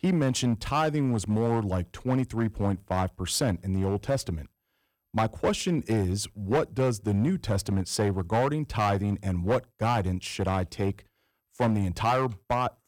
mentioned tithing was more like twenty-three point five percent in the Old Testament. My question is, what does the New Testament say regarding tithing, and what guidance should I take from the entire